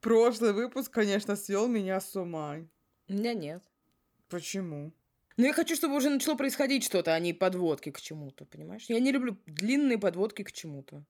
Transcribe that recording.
Прошлый выпуск, конечно, свел меня с ума. У меня нет. Почему? Ну, я хочу, чтобы уже начало происходить что-то, а не подводки к чему-то, понимаешь? Я не люблю длинные подводки к чему-то.